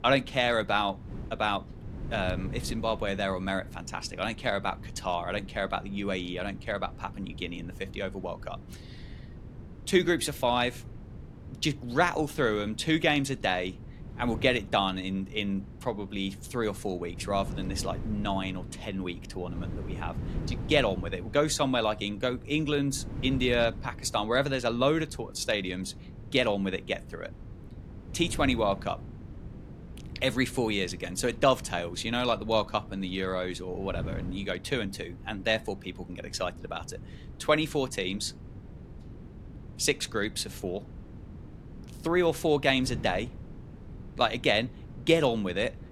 i don't care about about um, if zimbabwe are there or merit fantastic i don't care about qatar i don't care about the uae i don't care about papua new guinea in the 50 over world cup two groups of five just rattle through them two games a day and we'll get it done in, in probably three or four weeks rather than this like nine or 10 week tournament that we have. To get on with it, we'll go somewhere like in, go England, India, Pakistan, wherever there's a load of t- stadiums. Get on with it, get through it. T20 World Cup every four years again. So it dovetails, you know, like the World Cup and the Euros or whatever. And you go two and two, and therefore people can get excited about it. 24 teams, six groups of four, three or four games a day. Like again, get on with it.